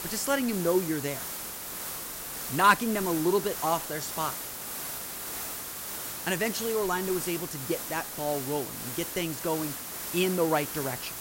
but just letting them know you're there. Knocking them a little bit off their spot. And eventually Orlando was able to get that ball rolling and get things going in the right direction.